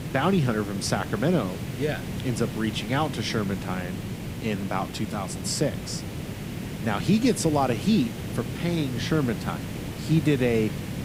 bounty hunter from Sacramento yeah ends up reaching out to Shermantine in about 2006 now he gets a lot of heat for paying Shermantine he did a